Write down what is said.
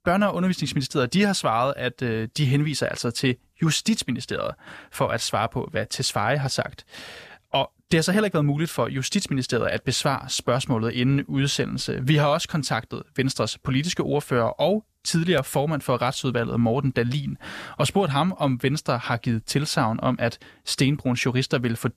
børne- og undervisningsministeriet de har svaret, at de henviser altså til Justitsministeriet for at svare på, hvad Tesfaye har sagt. Og det har så heller ikke været muligt for Justitsministeriet at besvare spørgsmålet inden udsendelse. Vi har også kontaktet Venstres politiske ordfører og tidligere formand for retsudvalget, Morten Dalin og spurgte ham, om Venstre har givet tilsavn om, at Stenbruns jurister vil få